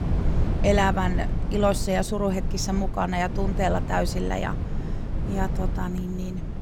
elävän iloissa ja suruhetkissä mukana ja tunteella täysillä. Ja, ja tota niin, niin,